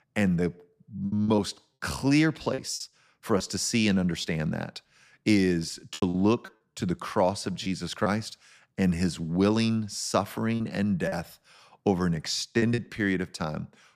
and the most clear place for us to see and understand that is to look to the cross of jesus christ and his willing suffering and death over an extended period of time